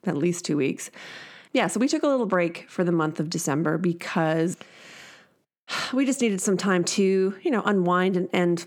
at least two weeks. Yeah, so we took a little break for the month of December because we just needed some time to you know unwind and, and